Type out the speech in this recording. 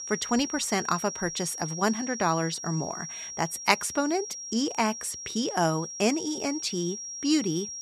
for 20% off a purchase of $100 or more that's exponent e x p o n e n t beauty